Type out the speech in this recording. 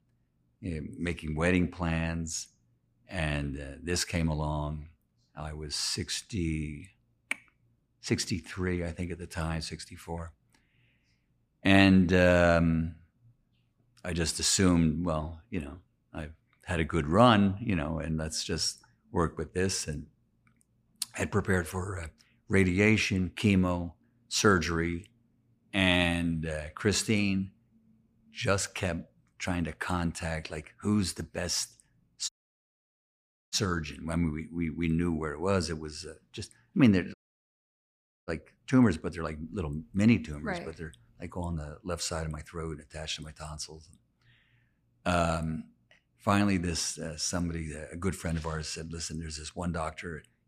you know, making wedding plans and uh, this came along i was 60, 63 i think at the time 64 and um, I just assumed, well, you know, I've had a good run, you know, and let's just work with this. And I had prepared for uh, radiation, chemo, surgery, and uh, Christine just kept trying to contact, like, who's the best surgeon? I mean, we, we, we knew where it was. It was uh, just, I mean, they're like tumors, but they're like little mini tumors, right. but they're i like go on the left side of my throat and to my tonsils um, finally this uh, somebody a good friend of ours said listen there's this one doctor